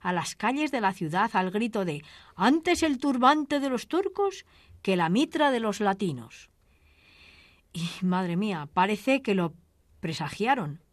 a las calles de la ciudad al grito de antes el turbante de los turcos que la mitra de los latinos. Y, madre mía, parece que lo presagiaron,